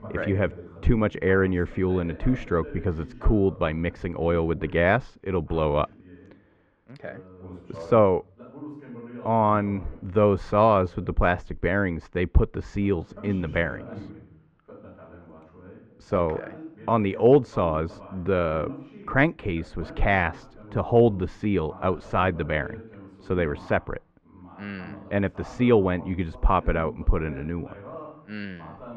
if right. you have too much air in your fuel in a two stroke because it's cooled by mixing oil with the gas it'll blow up. Okay. So on those saws with the plastic bearings, they put the seals in the bearings. So okay. on the old saws, the crankcase was cast to hold the seal outside the bearing. So they were separate. Mm. And if the seal went, you could just pop it out and put in a new one. Mm.